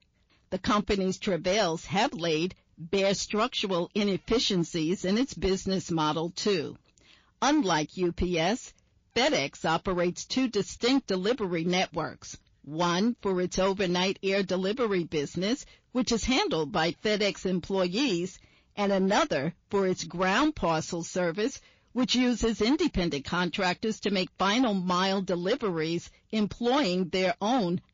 The company's travails have laid bare structural inefficiencies in its business model, too. Unlike UPS, FedEx operates two distinct delivery networks. One for its overnight air delivery business, which is handled by FedEx employees, and another for its ground parcel service, which uses independent contractors to make final mile deliveries employing their own